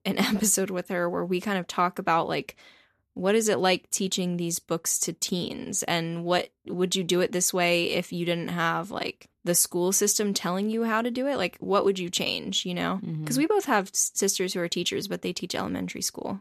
an episode with her where we kind of talk about like, what is it like teaching these books to teens? And what would you do it this way if you didn't have like the school system telling you how to do it like what would you change you know because mm-hmm. we both have sisters who are teachers but they teach elementary school